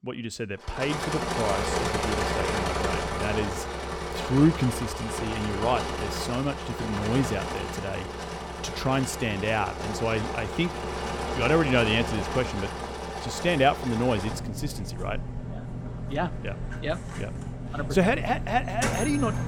what you just said that paid for the price of the real estate in my brain and that is through consistency and you're right that there's so much different noise out there today to try and stand out. And so I I think I don't really know the answer to this question but to stand out from the noise it's consistency, right? Yeah. Yeah. Yeah. Yeah. yeah. 100%. So how, how, how, how do you not